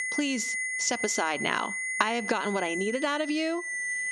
please step aside now. I have gotten what I needed out of you.